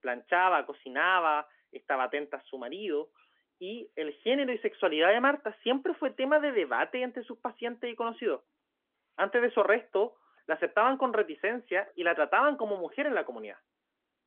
Planchaba, cocinaba, estaba atenta a su marido y el género y sexualidad de Marta siempre fue tema de debate entre sus pacientes y conocidos. Antes de su arresto, la aceptaban con reticencia y la trataban como mujer en la comunidad.